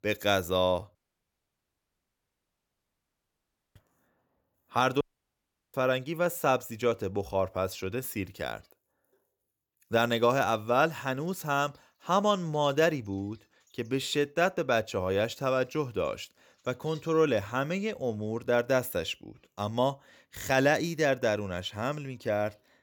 به غذا نکرد هر دو فرنگی و سبزیجات بخارپز شده سیر کرد در نگاه اول هنوز هم همان مادری بود که به شدت به بچه هایش توجه داشت و کنترل همه امور در دستش بود اما خلعی در درونش حمل می کرد